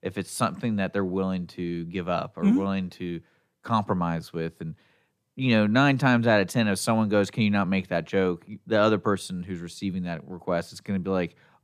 if it's something that they're willing to give up or mm-hmm. willing to compromise with and you know, nine times out of ten, if someone goes, "Can you not make that joke?" the other person who's receiving that request is going to be like,